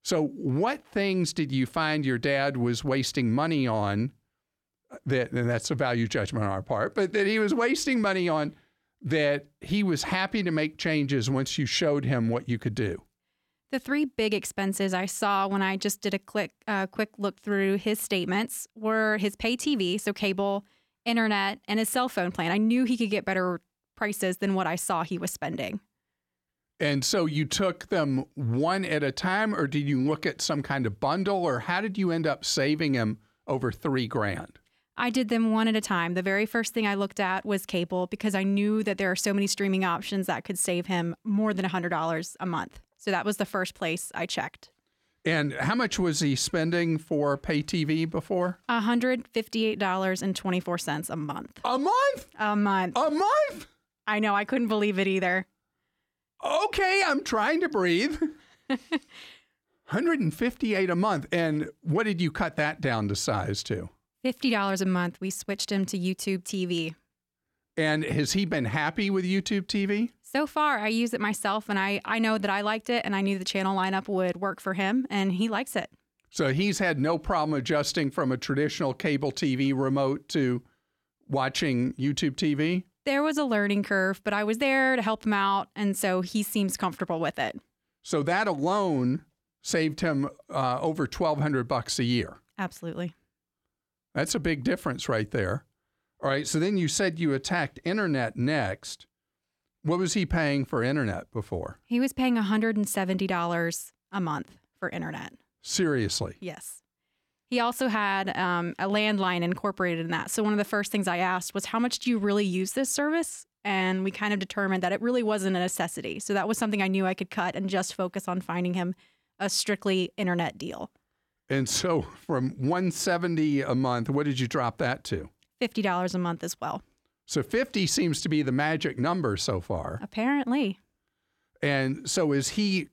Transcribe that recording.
so what things did you find your dad was wasting money on that and that's a value judgment on our part but that he was wasting money on that he was happy to make changes once you showed him what you could do the three big expenses I saw when I just did a quick uh, quick look through his statements were his pay TV, so cable, internet, and his cell phone plan. I knew he could get better prices than what I saw he was spending. And so you took them one at a time, or did you look at some kind of bundle, or how did you end up saving him over three grand? I did them one at a time. The very first thing I looked at was cable because I knew that there are so many streaming options that could save him more than a hundred dollars a month. So that was the first place I checked. And how much was he spending for pay TV before? $158.24 a month. A month? A month. A month? I know. I couldn't believe it either. Okay. I'm trying to breathe. $158 a month. And what did you cut that down to size to? $50 a month. We switched him to YouTube TV. And has he been happy with YouTube TV? so far i use it myself and I, I know that i liked it and i knew the channel lineup would work for him and he likes it so he's had no problem adjusting from a traditional cable tv remote to watching youtube tv there was a learning curve but i was there to help him out and so he seems comfortable with it. so that alone saved him uh, over 1200 bucks a year absolutely that's a big difference right there all right so then you said you attacked internet next. What was he paying for internet before? He was paying one hundred and seventy dollars a month for internet, seriously, yes. he also had um, a landline incorporated in that. So one of the first things I asked was how much do you really use this service? And we kind of determined that it really wasn't a necessity. So that was something I knew I could cut and just focus on finding him a strictly internet deal and so from one seventy a month, what did you drop that to? Fifty dollars a month as well so 50 seems to be the magic number so far. apparently and so is he